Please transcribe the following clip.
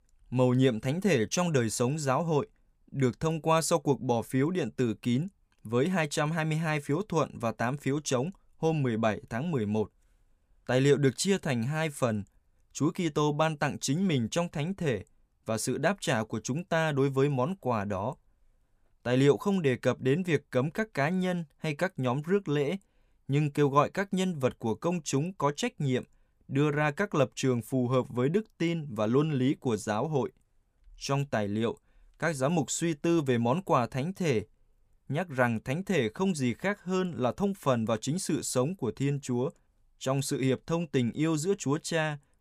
Mầu nhiệm thánh thể trong đời sống giáo hội được thông qua sau cuộc bỏ phiếu điện tử kín với 222 phiếu thuận và 8 phiếu chống hôm 17 tháng 11. Tài liệu được chia thành hai phần: Chúa Kitô ban tặng chính mình trong thánh thể và sự đáp trả của chúng ta đối với món quà đó. Tài liệu không đề cập đến việc cấm các cá nhân hay các nhóm rước lễ, nhưng kêu gọi các nhân vật của công chúng có trách nhiệm đưa ra các lập trường phù hợp với đức tin và luân lý của giáo hội. Trong tài liệu, các giám mục suy tư về món quà thánh thể, nhắc rằng thánh thể không gì khác hơn là thông phần vào chính sự sống của Thiên Chúa trong sự hiệp thông tình yêu giữa Chúa Cha,